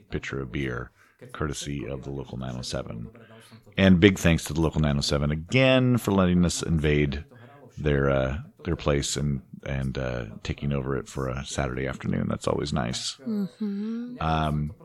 pitcher of beer Courtesy of the local 907, and big thanks to the local 907 again for letting us invade their uh, their place and and uh, taking over it for a Saturday afternoon. That's always nice. Mm-hmm.